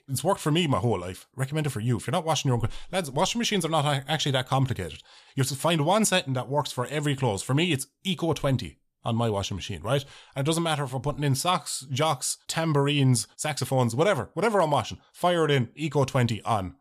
It's worked for me my whole life. Recommend it for you. If you're not washing your own clothes. Lads, washing machines are not actually that complicated. You have to find one setting that works for every clothes. For me, it's Eco 20 on my washing machine, right? And it doesn't matter if we're putting in socks, jocks, tambourines, saxophones, whatever. Whatever I'm washing. Fire it in. Eco 20 on.